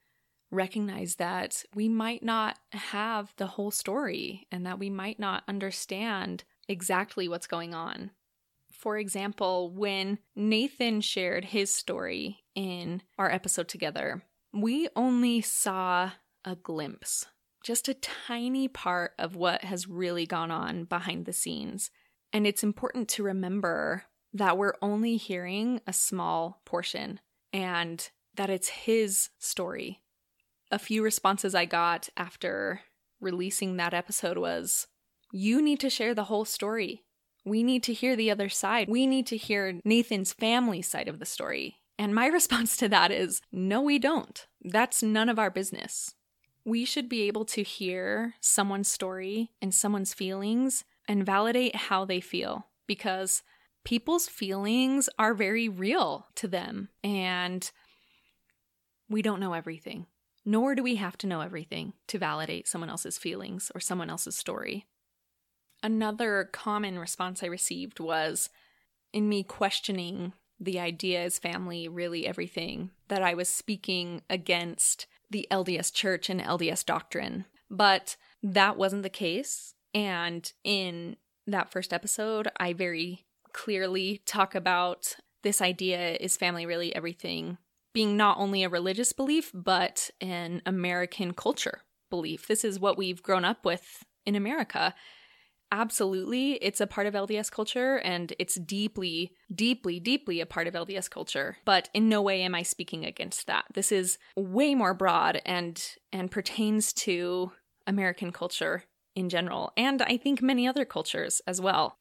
recognize that we might not have the whole story and that we might not understand exactly what's going on. For example, when Nathan shared his story in our episode together, we only saw a glimpse just a tiny part of what has really gone on behind the scenes and it's important to remember that we're only hearing a small portion and that it's his story a few responses i got after releasing that episode was you need to share the whole story we need to hear the other side we need to hear nathan's family side of the story and my response to that is no we don't that's none of our business we should be able to hear someone's story and someone's feelings and validate how they feel because people's feelings are very real to them. And we don't know everything, nor do we have to know everything to validate someone else's feelings or someone else's story. Another common response I received was in me questioning the idea is family really everything that I was speaking against. The LDS church and LDS doctrine. But that wasn't the case. And in that first episode, I very clearly talk about this idea is family really everything? Being not only a religious belief, but an American culture belief. This is what we've grown up with in America. Absolutely, it's a part of LDS culture and it's deeply, deeply, deeply a part of LDS culture. But in no way am I speaking against that. This is way more broad and, and pertains to American culture in general, and I think many other cultures as well.